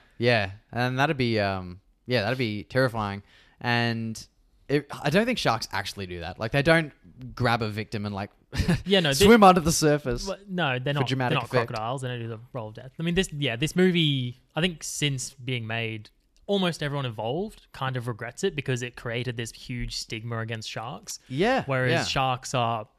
yeah. And that'd be, um, yeah, that'd be terrifying. And it, I don't think sharks actually do that. Like they don't grab a victim and like yeah, no, swim this, under the surface. No, they're not, they're not crocodiles. They don't do the role of death. I mean, this yeah, this movie, I think since being made, Almost everyone evolved kind of regrets it because it created this huge stigma against sharks. Yeah. Whereas yeah. sharks are